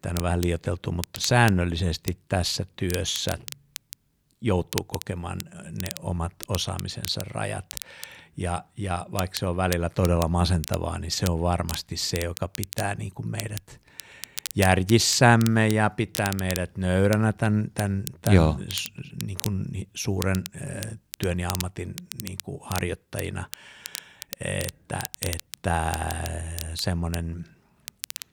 on vähän liioteltu, mutta säännöllisesti tässä työssä joutuu kokemaan ne omat osaamisensa rajat. Ja, ja vaikka se on välillä todella masentavaa, niin se on varmasti se, joka pitää niin kuin meidät järjissämme ja pitää meidät nöyränä tämän, tämän, tämän niin kuin suuren työn ja ammatin niin kuin harjoittajina. Että, että